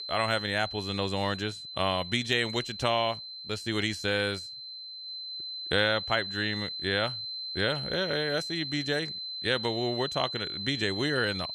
I don't have any apples in those oranges. Uh BJ in Wichita, let's see what he says. Yeah, pipe dream. Yeah. Yeah. Yeah. Hey, I see you, BJ. Yeah, but we're, we're talking, to, BJ, we are in the